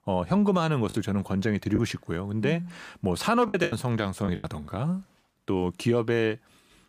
어 현금화하는 것을 저는 권장해 드리고 싶고요. 그런데 뭐 산업에 대한 성장성이라던가 또 기업의